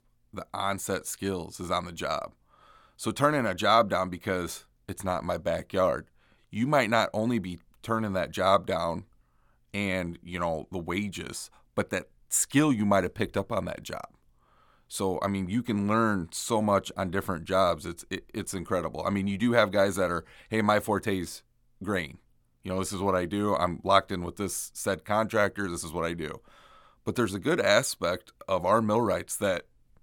the onset skills is on the job. So turning a job down because it's not in my backyard, you might not only be turning that job down and you know, the wages, but that skill you might've picked up on that job. So, I mean, you can learn so much on different jobs. It's, it, it's incredible. I mean, you do have guys that are, Hey, my forte is grain. You know, this is what I do. I'm locked in with this said contractor. This is what I do, but there's a good aspect of our mill rights that